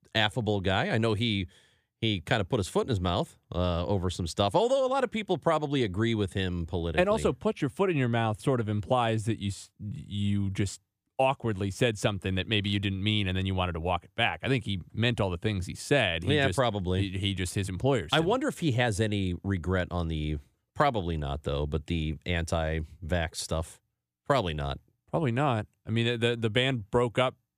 affable guy i know he he kind of put his foot in his mouth uh, over some stuff. Although a lot of people probably agree with him politically, and also put your foot in your mouth sort of implies that you you just awkwardly said something that maybe you didn't mean, and then you wanted to walk it back. I think he meant all the things he said. He yeah, just, probably. He, he just his employers. I wonder if he has any regret on the probably not though, but the anti-vax stuff, probably not. Probably not. I mean, the the band broke up